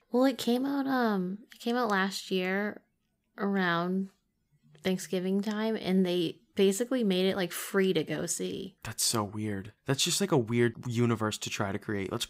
well it came out um it came out last year around thanksgiving time and they basically made it like free to go see that's so weird that's just like a weird universe to try to create let's